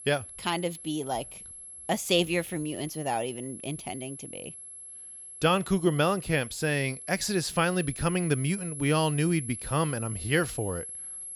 yeah. kind of be like a savior for mutants without even intending to be. Don Cougar Mellencamp saying Exodus finally becoming the mutant we all knew he'd become, and I'm here for it.